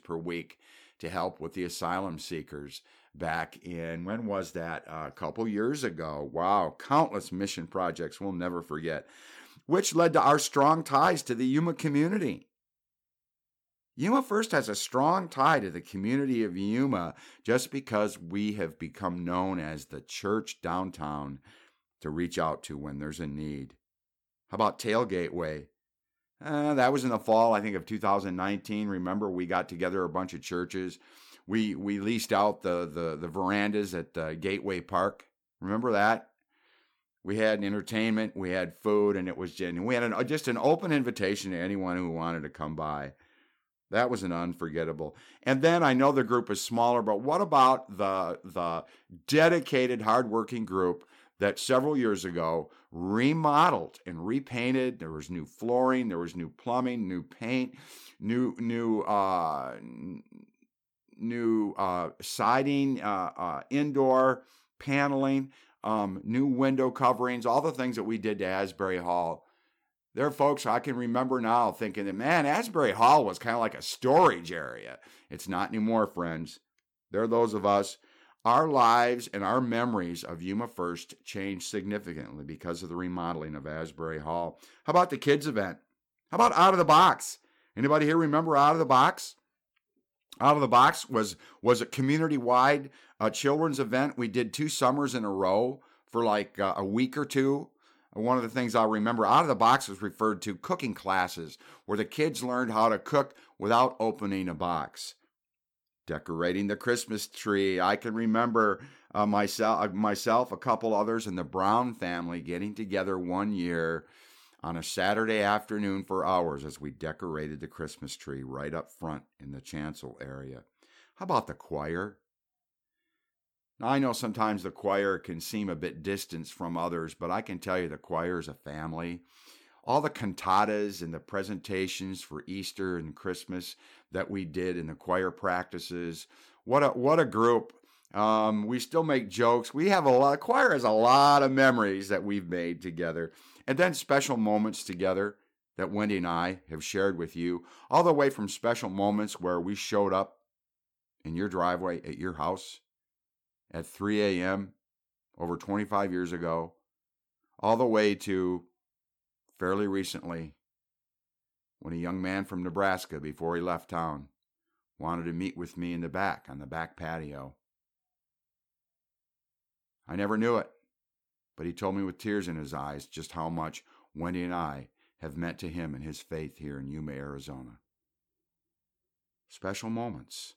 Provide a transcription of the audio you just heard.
per week to help with the asylum seekers back in. When was that? Uh, a couple years ago. Wow. Countless mission projects we'll never forget, which led to our strong ties to the Yuma community. Yuma First has a strong tie to the community of Yuma just because we have become known as the church downtown to reach out to when there's a need. How about Tailgateway? Uh, that was in the fall, I think, of 2019. Remember, we got together a bunch of churches. We we leased out the the, the verandas at uh, Gateway Park. Remember that? We had entertainment, we had food, and it was genuine. We had an, just an open invitation to anyone who wanted to come by. That was an unforgettable. And then I know the group is smaller, but what about the the dedicated, hardworking group that several years ago remodeled and repainted? There was new flooring, there was new plumbing, new paint, new new uh, new uh, siding, uh, uh, indoor paneling, um, new window coverings. All the things that we did to Asbury Hall there are folks i can remember now thinking that man asbury hall was kind of like a storage area. it's not anymore friends. there are those of us. our lives and our memories of yuma first changed significantly because of the remodeling of asbury hall. how about the kids event? how about out of the box? anybody here remember out of the box? out of the box was, was a community-wide a children's event. we did two summers in a row for like uh, a week or two one of the things i'll remember out of the box was referred to cooking classes where the kids learned how to cook without opening a box decorating the christmas tree i can remember uh, myself myself a couple others and the brown family getting together one year on a saturday afternoon for hours as we decorated the christmas tree right up front in the chancel area how about the choir I know sometimes the choir can seem a bit distant from others, but I can tell you the choir is a family. All the cantatas and the presentations for Easter and Christmas that we did in the choir practices. What a what a group. Um, we still make jokes. We have a lot of, choir has a lot of memories that we've made together. And then special moments together that Wendy and I have shared with you, all the way from special moments where we showed up in your driveway at your house. At 3 a.m., over 25 years ago, all the way to fairly recently, when a young man from Nebraska, before he left town, wanted to meet with me in the back on the back patio. I never knew it, but he told me with tears in his eyes just how much Wendy and I have meant to him and his faith here in Yuma, Arizona. Special moments,